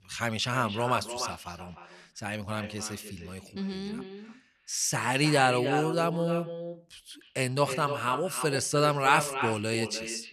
همیشه همراهم از تو سفرم سعی میکنم که سه فیلم های خوب بگیرم سری در آوردم و انداختم هوا فرستادم رفت بالای چیز